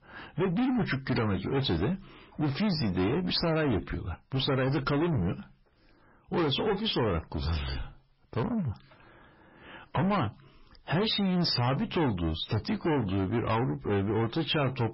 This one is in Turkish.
Ve bir buçuk kilometre ötede Ufizi diye bir saray yapıyorlar. Bu sarayda kalınmıyor. Orası ofis olarak kullanılıyor. Tamam mı? Ama her şeyin sabit olduğu, statik olduğu bir Avrupa, bir orta çağ